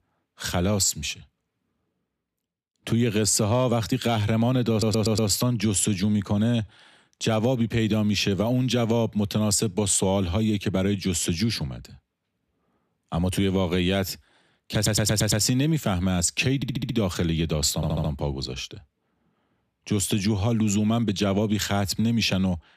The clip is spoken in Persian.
خلاص میشه. توی قصه ها وقتی قهرمان داستان جستجو میکنه جوابی پیدا میشه و اون جواب متناسب با سوال هایی که برای جستجوش اومده. اما توی واقعیت کسی نمیفهمه از کی داخل یه داستان پا گذاشته. جستجوها لزوما به جوابی ختم نمیشن و